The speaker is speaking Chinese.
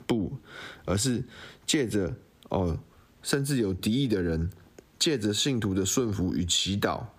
不，而是借着哦，甚至有敌意的人，借着信徒的顺服与祈祷